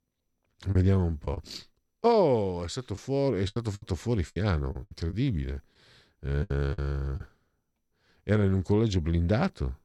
vediamo un po' oh, è stato fuori è stato fatto fuori fiano incredibile eh, era in un collegio blindato